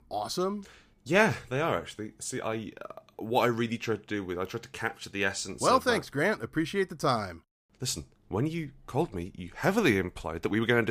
awesome yeah they are actually see i uh, what i really tried to do was i tried to capture the essence well of thanks that. grant appreciate the time listen when you called me, you heavily implied that we were going to